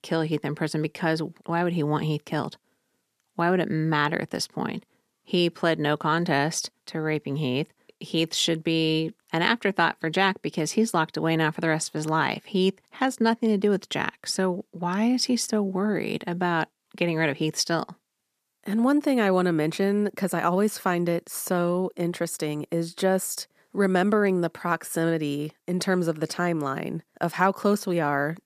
kill Heath in prison because why would he want Heath killed? Why would it matter at this point? He pled no contest to raping Heath. Heath should be an afterthought for Jack because he's locked away now for the rest of his life. Heath has nothing to do with Jack. So why is he so worried about getting rid of Heath still? And one thing I want to mention, because I always find it so interesting, is just. Remembering the proximity in terms of the timeline of how close we are